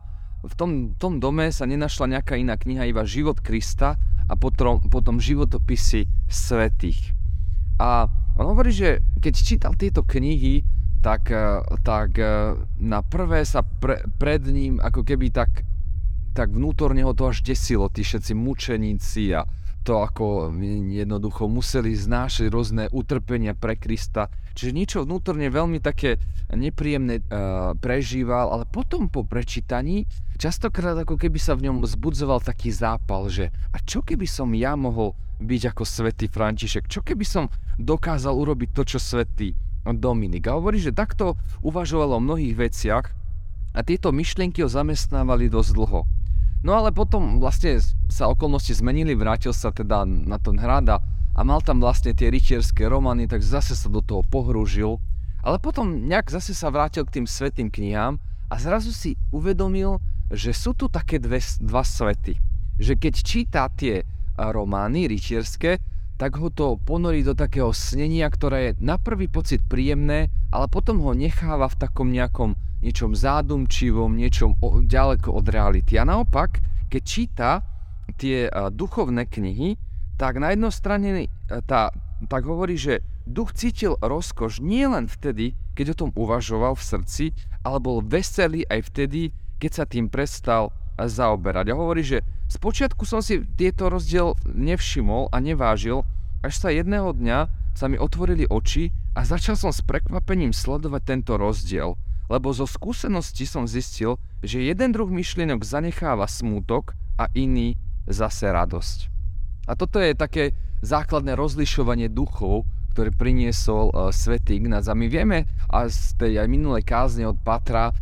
v tom, tom dome sa nenašla nejaká iná kniha, iba život Krista a potom, potom životopisy Svetých. A on hovorí, že keď čítal tieto knihy, tak, tak na prvé sa pre, pred ním ako keby tak... Tak vnútorne ho to až desilo, tí všetci mučeníci a to ako jednoducho museli znášať rôzne utrpenia pre Krista. Čiže niečo vnútorne veľmi také nepríjemné uh, prežíval. Ale potom po prečítaní, častokrát ako keby sa v ňom zbudzoval taký zápal, že a čo keby som ja mohol byť ako svätý František? Čo keby som dokázal urobiť to, čo Svetý Dominik? A hovorí, že takto uvažovalo o mnohých veciach a tieto myšlienky ho zamestnávali dosť dlho. No ale potom vlastne sa okolnosti zmenili, vrátil sa teda na ten hrad a mal tam vlastne tie ričerské romány, tak zase sa do toho pohrúžil. Ale potom nejak zase sa vrátil k tým svetým knihám a zrazu si uvedomil, že sú tu také dve, dva svety. Že keď číta tie romány ričerské, tak ho to ponorí do takého snenia, ktoré je na prvý pocit príjemné, ale potom ho necháva v takom nejakom niečom zádumčivom, niečom ďaleko od reality. A naopak, keď číta tie duchovné knihy, tak na jednej strane tá, tak hovorí, že duch cítil rozkoš nielen vtedy, keď o tom uvažoval v srdci, ale bol veselý aj vtedy, keď sa tým prestal zaoberať. A hovorí, že spočiatku som si tieto rozdiel nevšimol a nevážil, až sa jedného dňa sa mi otvorili oči a začal som s prekvapením sledovať tento rozdiel lebo zo skúsenosti som zistil, že jeden druh myšlienok zanecháva smútok a iný zase radosť. A toto je také základné rozlišovanie duchov, ktoré priniesol Svetý svätý Ignác. A my vieme, a z tej aj minulej kázne od Patra,